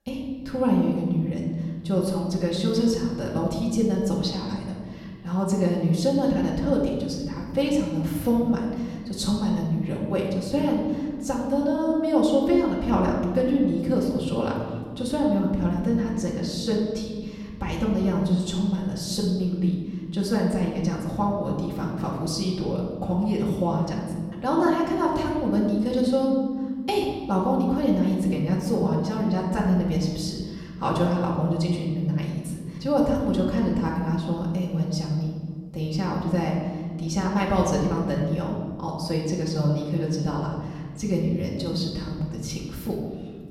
诶。突然有一个女人就从这个修车厂的楼梯间呢走下来了，然后这个女生呢她的特点就是她非常的丰满，就充满了女人味。就虽然长得呢没有说非常的漂亮，根据尼克所说啦，就虽然没有很漂亮，但是她整个身体摆动的样子就是充满了生命力。就算在一个这样子荒芜的地方，仿佛是一朵狂野的花这样子。然后呢，她看到汤姆跟尼克就说。哎、欸，老公，你快点拿椅子给人家坐啊！你让人家站在那边是不是？好，就她老公就进去里面拿椅子，结果汤姆就看着他，跟他说：“哎、欸，我很想你，等一下我就在底下卖报纸的地方等你哦。”哦，所以这个时候尼克就知道了，这个女人就是汤姆的情妇